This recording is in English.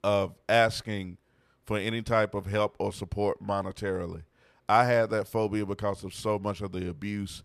Of asking for any type of help or support monetarily, I had that phobia because of so much of the abuse